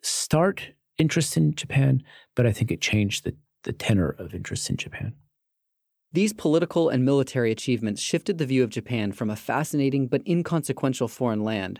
start interest in Japan, but I think it changed the the tenor of interests in Japan. These political and military achievements shifted the view of Japan from a fascinating but inconsequential foreign land